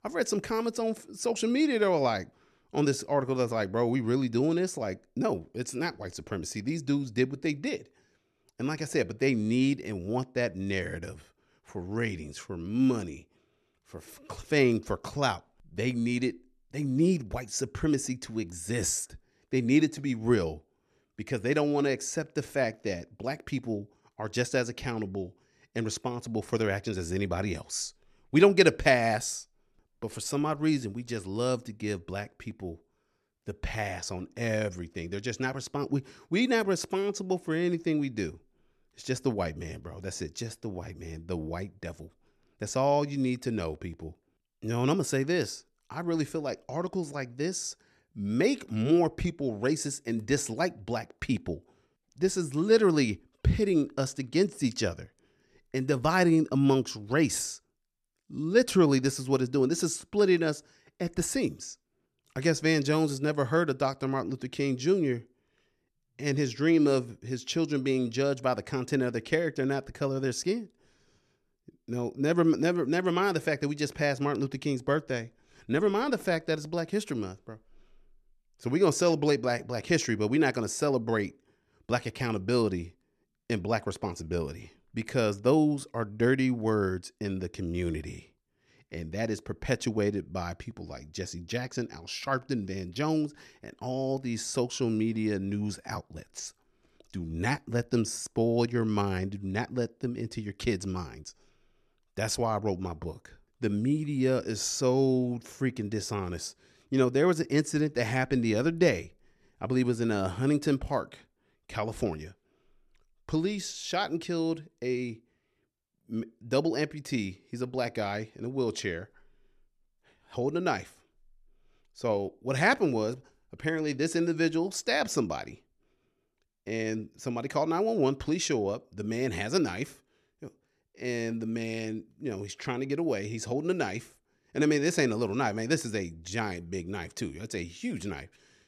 I've read some comments on f- social media that were like on this article that's like, "Bro, are we really doing this? Like, no, it's not white supremacy. These dudes did what they did." And like I said, but they need and want that narrative for ratings, for money, for f- fame, for clout. They need it. They need white supremacy to exist. They need it to be real because they don't want to accept the fact that black people are just as accountable and responsible for their actions as anybody else. We don't get a pass, but for some odd reason, we just love to give black people the pass on everything. They're just not responsible. We, We're not responsible for anything we do. It's just the white man, bro. That's it. Just the white man, the white devil. That's all you need to know, people. You know, and I'm gonna say this I really feel like articles like this make more people racist and dislike black people. This is literally pitting us against each other. And dividing amongst race, literally, this is what it's doing. This is splitting us at the seams. I guess Van Jones has never heard of Dr. Martin Luther King Jr. and his dream of his children being judged by the content of their character, not the color of their skin. No, never, never, never mind the fact that we just passed Martin Luther King's birthday. Never mind the fact that it's Black History Month, bro. So we're gonna celebrate Black Black History, but we're not gonna celebrate Black accountability and Black responsibility. Because those are dirty words in the community. And that is perpetuated by people like Jesse Jackson, Al Sharpton, Van Jones, and all these social media news outlets. Do not let them spoil your mind. Do not let them into your kids' minds. That's why I wrote my book. The media is so freaking dishonest. You know, there was an incident that happened the other day, I believe it was in uh, Huntington Park, California police shot and killed a m- double amputee he's a black guy in a wheelchair holding a knife so what happened was apparently this individual stabbed somebody and somebody called 911 Police show up the man has a knife and the man you know he's trying to get away he's holding a knife and i mean this ain't a little knife man this is a giant big knife too that's a huge knife